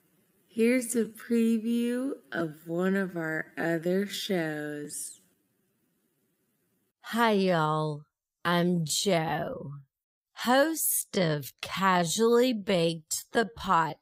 Here's a preview of one of our other shows. Hi, y'all. I'm Joe, host of Casually Baked the